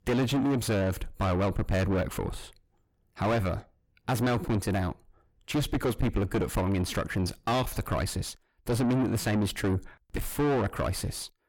diligently observed by a well prepared workforce. However, as Mel pointed out, just because people are good at following instructions after crisis doesn't mean that the same is true before a crisis.